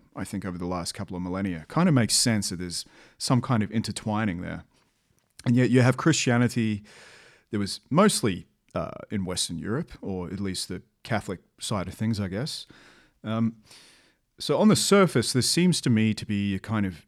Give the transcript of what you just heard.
I think, over the last couple of millennia. Kind of makes sense that there's some kind of intertwining there. And yet you have Christianity that was mostly uh, in Western Europe, or at least the Catholic side of things, I guess. Um, so, on the surface, this seems to me to be a kind of